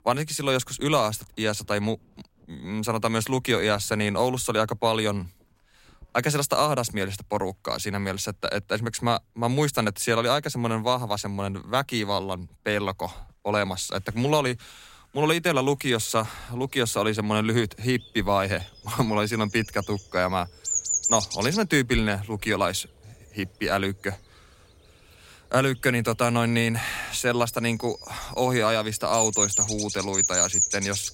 varsinkin silloin joskus yläastat-iässä tai mu, sanotaan myös lukio-iässä, niin Oulussa oli aika paljon aika sellaista ahdasmielistä porukkaa siinä mielessä, että, että esimerkiksi mä, mä muistan, että siellä oli aika semmoinen vahva semmoinen väkivallan pelko olemassa. Että mulla oli, mulla oli itsellä lukiossa, lukiossa oli semmoinen lyhyt hippivaihe. Mulla oli silloin pitkä tukka ja mä, no, olin semmoinen tyypillinen lukiolaishippiälykkö. Älykkö, niin tota noin niin, sellaista niin ohjaajavista autoista huuteluita ja sitten jos